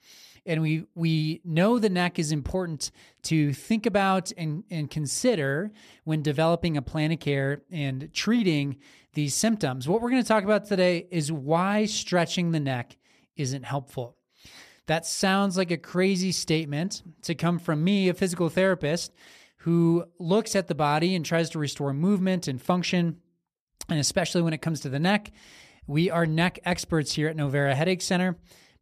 And we we know the neck is important to think about and, and consider when developing a plan of care and treating these symptoms. What we're going to talk about today is why stretching the neck isn't helpful. That sounds like a crazy statement to come from me, a physical therapist, who looks at the body and tries to restore movement and function, and especially when it comes to the neck. We are neck experts here at Novera Headache Center,